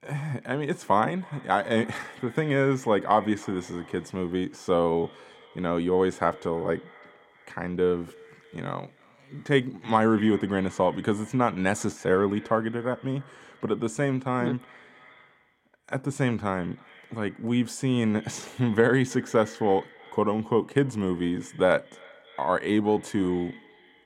um, I mean, it's fine. I, I the thing is, like, obviously this is a kids' movie, so you know, you always have to like, kind of, you know. Take my review with a grain of salt because it's not necessarily targeted at me, but at the same time, mm. at the same time, like we've seen some very successful quote unquote kids movies that are able to uh,